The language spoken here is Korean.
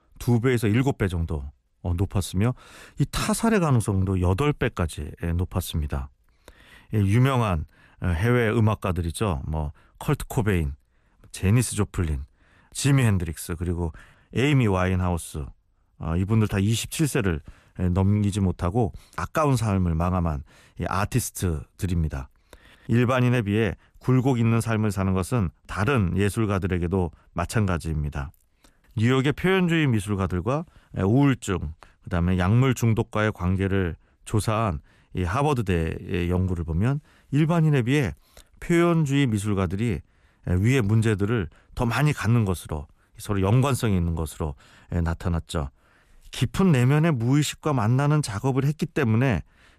2배에서 7배 정도 높았으며 이 타살의 가능성도 8배까지 높았습니다. 유명한 해외 음악가들이죠. 뭐 컬트 코베인, 제니스 조플린, 지미 핸드릭스 그리고 에이미 와인 하우스 어, 이분들 다 27세를 넘기지 못하고 아까운 삶을 망함한 이 아티스트들입니다. 일반인에 비해 굴곡 있는 삶을 사는 것은 다른 예술가들에게도 마찬가지입니다. 뉴욕의 표현주의 미술가들과 우울증, 그다음에 약물 중독과의 관계를 조사한 이 하버드대의 연구를 보면 일반인에 비해 표현주의 미술가들이 위의 문제들을 더 많이 갖는 것으로 서로 연관성이 있는 것으로 나타났죠. 깊은 내면의 무의식과 만나는 작업을 했기 때문에